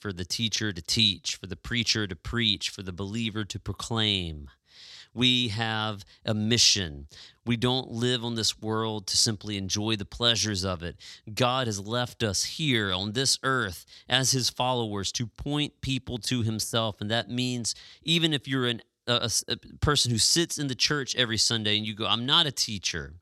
the teacher to teach, for the preacher to preach, for the believer to proclaim. We have a mission. We don't live on this world to simply enjoy the pleasures of it. God has left us here on this earth as his followers to point people to himself. And that means even if you're an, a, a person who sits in the church every Sunday and you go, I'm not a teacher,